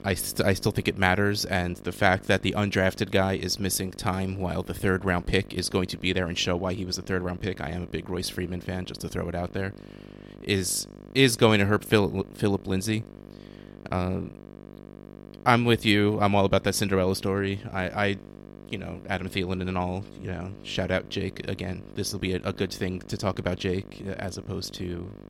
I st- I still think it matters, and the fact that the undrafted guy is missing time while the third round pick is going to be there and show why he was a third round pick. I am a big Royce Freeman fan, just to throw it out there, is. Is going to hurt Philip Lindsay. Um, uh, I'm with you. I'm all about that Cinderella story. I, I you know, Adam Thielen and all, you know, shout out Jake again. This will be a, a good thing to talk about Jake as opposed to